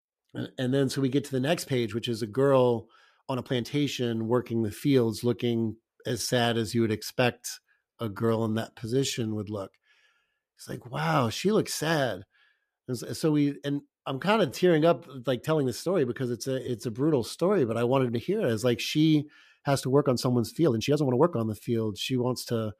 and, and then so we get to the next page which is a girl on a plantation working the fields looking as sad as you would expect a girl in that position would look it's like wow she looks sad and so we and i'm kind of tearing up like telling this story because it's a it's a brutal story but i wanted to hear it as like she has to work on someone's field and she doesn't want to work on the field she wants to